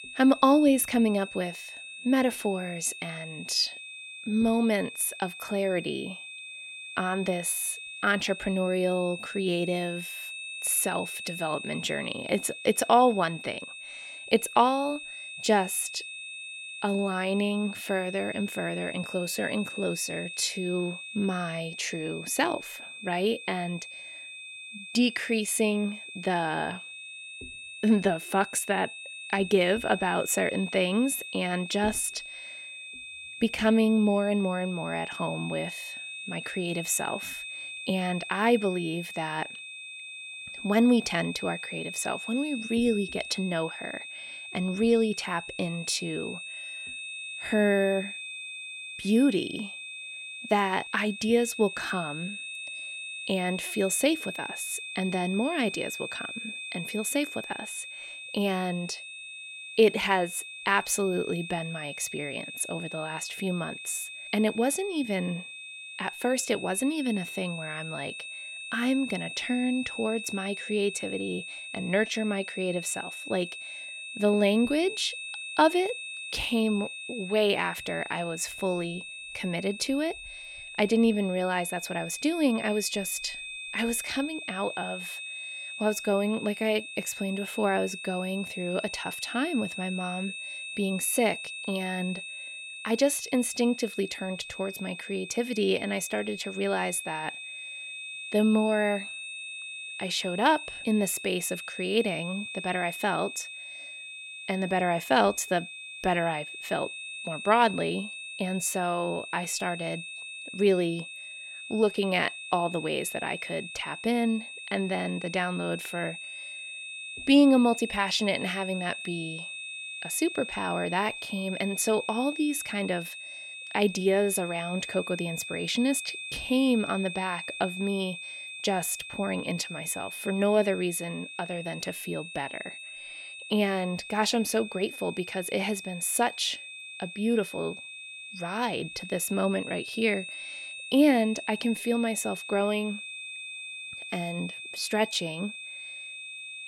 I'm always coming up with metaphors and moments of clarity on this entrepreneurial creative self-development journey. It's it's all one thing. It's all just aligning further and further and closer and closer to my true self right and decreasing the the fucks that i give about certain things and just becoming more and more and more at home with my creative self and i believe that when we tend to our creative self when we really get to know her and really tap into her beauty that ideas will come and feel safe with us, and then more ideas will come and feel safe with us. And it has absolutely been my experience over the last few months. And it wasn't even at first, it wasn't even a thing where I'm like, I'm gonna turn towards my creativity and nurture my creative self. Like the language of it came way after i was fully committed to it i didn't even realize that's what i was doing i was just i was coming out of well i was going like i explained before i was going through a tough time with my mom being sick and i just instinctively turned towards my creativity and i started to realize that the more i showed up in the space of creating the better i felt and the better i felt the Better I felt more broadly. And so I started really looking at all the ways that I could tap in. And then the download for being a multi passionate and having that be a superpower that came. And so all these kind of ideas around Coco the Inspirationist came on the back of me just pouring into myself for no other reason other than to feel better. And gosh, I'm so grateful because it has been such a beautiful ride to this moment right here. And I can feel myself growing and stretching.